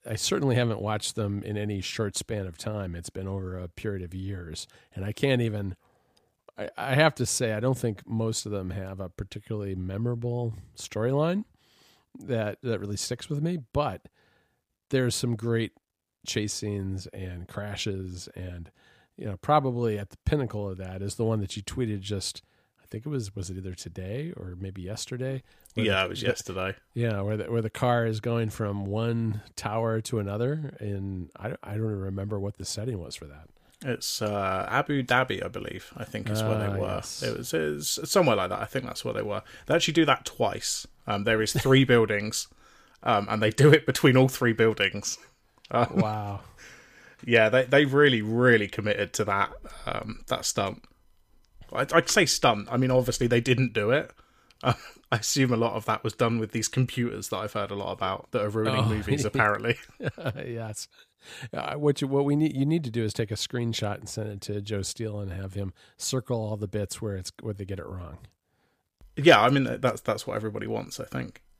I certainly haven't watched them in any short span of time. It's been over a period of years. And I can't even I, I have to say I don't think most of them have a particularly memorable storyline that that really sticks with me, but there's some great chase scenes and crashes and you know probably at the pinnacle of that is the one that you tweeted just I think it was was it either today or maybe yesterday? Yeah, the, it was yesterday. Yeah, where the, where the car is going from one tower to another, and I don't, I don't remember what the setting was for that. It's uh, Abu Dhabi, I believe. I think is uh, where they were. Yes. It, was, it was somewhere like that. I think that's where they were. They actually do that twice. Um, there is three buildings, um, and they do it between all three buildings. Um, wow. yeah, they they really really committed to that um, that stunt. I'd, I'd say stunt. I mean, obviously they didn't do it. Uh, I assume a lot of that was done with these computers that I've heard a lot about that are ruining oh. movies. apparently, yes. Uh, what you, what we need, you need to do is take a screenshot and send it to Joe Steele and have him circle all the bits where it's where they get it wrong. Yeah, I mean that's that's what everybody wants, I think.